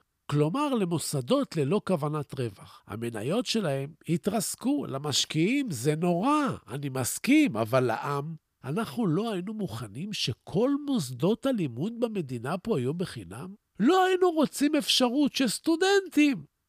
כלומר, למוסדות ללא כוונת רווח. המניות שלהם התרסקו, למשקיעים זה נורא, אני מסכים, אבל לעם, אנחנו לא היינו מוכנים שכל מוסדות הלימוד במדינה פה היו בחינם? לא היינו רוצים אפשרות שסטודנטים